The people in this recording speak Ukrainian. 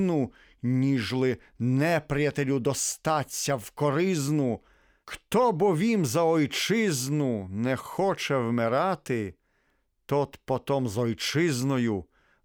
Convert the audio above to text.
ніж ли неприятелю достаться в коризну. Хто бо їм за ойчизну не хоче вмирати, тот потом з ойчизною